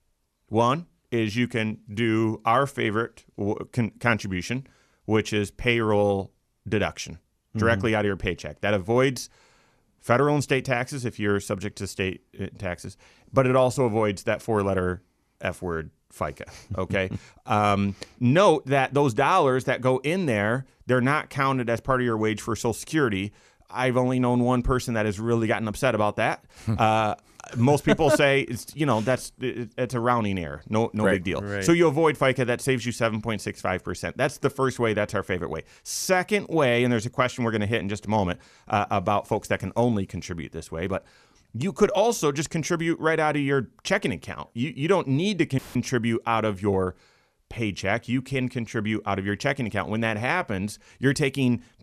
One is you can do our favorite contribution, which is payroll deduction. Directly out of your paycheck. That avoids federal and state taxes if you're subject to state taxes, but it also avoids that four letter F word, FICA. Okay. um, note that those dollars that go in there, they're not counted as part of your wage for Social Security. I've only known one person that has really gotten upset about that. Uh, Most people say it's you know that's it's a rounding error no no big deal so you avoid FICA that saves you 7.65 percent that's the first way that's our favorite way second way and there's a question we're going to hit in just a moment uh, about folks that can only contribute this way but you could also just contribute right out of your checking account you you don't need to contribute out of your Paycheck, you can contribute out of your checking account. When that happens, you're taking